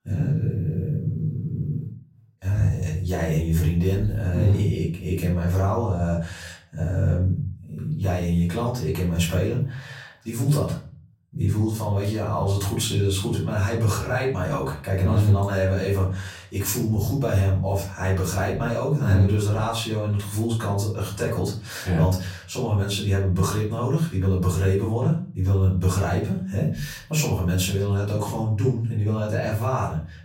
Uh, uh, jij en je vriendin, uh, mm. ik, ik en mijn vrouw, uh, uh, jij en je klant, ik en mijn speler, die voelt dat. Die voelt van: Weet je, als het goed zit, is het goed. Maar hij begrijpt mij ook. Kijk, en als mm. we dan even, even: Ik voel me goed bij hem. of hij begrijpt mij ook. Dan mm. hebben we dus de ratio en het gevoelskant getackeld. Ja. Want sommige mensen die hebben begrip nodig. Die willen begrepen worden. Die willen het begrijpen. Hè? Maar sommige mensen willen het ook gewoon doen. en die willen het ervaren.